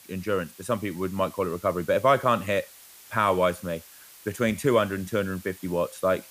endurance, but some people would might call it recovery. But if I can't hit power wise for me between 200 and 250 watts, like